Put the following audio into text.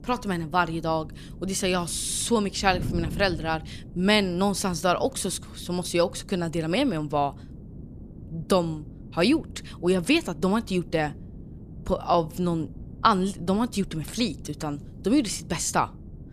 pratar med henne varje dag. Och det är så här, jag har så mycket kärlek för mina föräldrar. Men någonstans där också Så måste jag också kunna dela med mig om vad de har gjort. Och Jag vet att de har inte gjort det på, Av någon De har inte gjort det med flit, utan de gjorde sitt bästa.